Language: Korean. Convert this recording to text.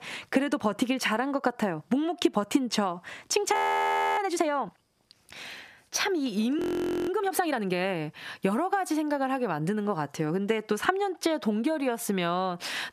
그래도 버티길 잘한 것 같아요. 묵묵히 버틴 저 칭찬해 주세요. 참, 이 임금 협상이라는 게 여러 가지 생각을 하게 만드는 것 같아요. 근데 또 3년째 동결이었으면